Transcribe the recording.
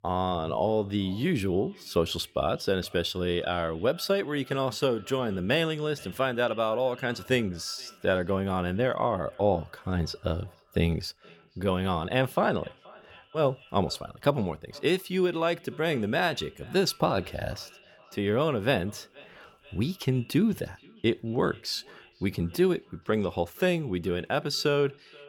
on all the usual social spots and especially our website, where you can also join the mailing list and find out about all kinds of things that are going on. And there are all kinds of things going on. And finally, well, almost finally. A couple more things. If you would like to bring the magic of this podcast to your own event, we can do that. It works. We can do it. We bring the whole thing, we do an episode,